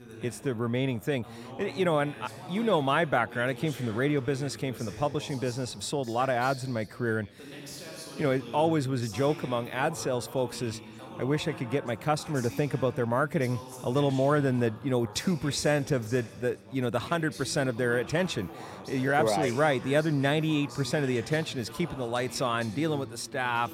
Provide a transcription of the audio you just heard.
it's the remaining thing. You know, and you know my background. I came from the radio business, came from the publishing business. I've sold a lot of ads in my career, and. You know, it always was a joke among ad sales folks is I wish I could get my customer to think about their marketing a little more than the, you know, two percent of the, the you know, the hundred percent of their attention. You're absolutely right. right. The other ninety-eight percent of the attention is keeping the lights on, dealing with the staff,